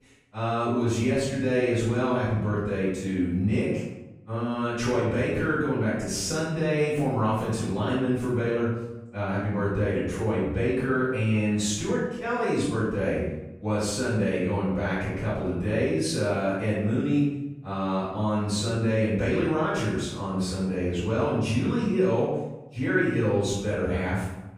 uh, was yesterday as well. Happy birthday to Nick. Uh, Troy Baker going back to Sunday, former offensive lineman for Baylor. Uh, happy birthday to Troy Baker. And Stuart Kelly's birthday was Sunday, going back a couple of days. Uh, Ed Mooney. Uh, on Sunday and Bailey Rogers on Sunday as well, and Julie Hill, Jerry Hill's better half.